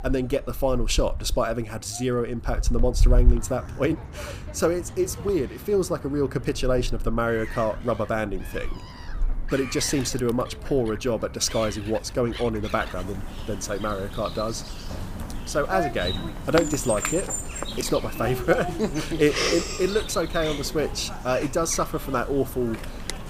and then get the final shot, despite having had zero impact on the monster wrangling to that point. So it's it's weird. It feels like a real capitulation of the Mario Kart rubber banding thing, but it just seems to do a much poorer job at disguising what's going on in the background than than say Mario Kart does. So as a game, I don't dislike it. It's not my favourite. it, it it looks okay on the Switch. Uh, it does suffer from that awful.